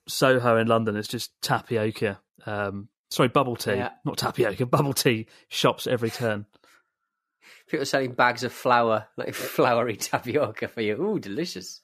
Soho in London is just tapioca. Um sorry, bubble tea. Yeah. Not tapioca, bubble tea shops every turn. People are selling bags of flour, like floury tapioca for you. Ooh, delicious.